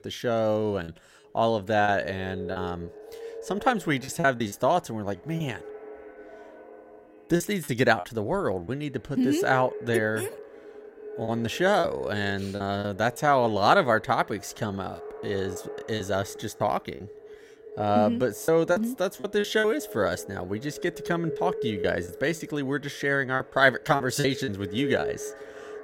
the show and all of that and um, sometimes we just have these thoughts and we're like man this needs to get out to the world we need to put mm-hmm. this out there mm-hmm. on the show and uh, that's how a lot of our topics come up is is us just talking uh, mm-hmm. But so that's mm-hmm. that's what this show is for us now. We just get to come and talk to you guys. It's basically we're just sharing our private conversations with you guys.